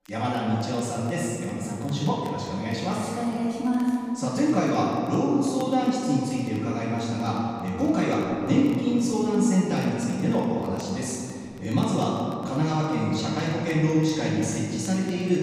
山田道夫さんです山田さん今週もよろしくお願いしますよろしくお願いしますさあ、前回は労務相談室について伺いましたが今回は年金相談センターについてのお話ですまずは神奈川県社会保険労務士会に設置されている